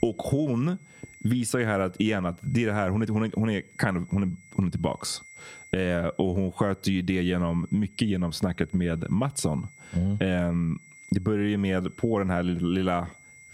Och hon visar ju här att, igen att det är det här, hon är tillbaka. Eh, och hon sköter ju det genom mycket genom snacket med Matsson. Mm. Eh, det börjar ju med på den här lilla